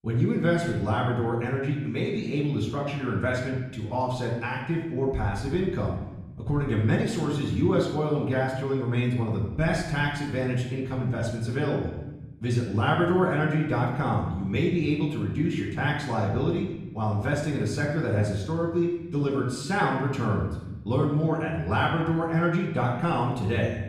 when you invest with Labrador Energy, you may be able to structure your investment to offset active or passive income. According to many sources, U.S. oil and gas drilling remains one of the best tax advantaged income investments available. Visit LabradorEnergy.com. You may be able to reduce your tax liability. While investing in a sector that has historically delivered sound returns. Learn more at LabradorEnergy.com today.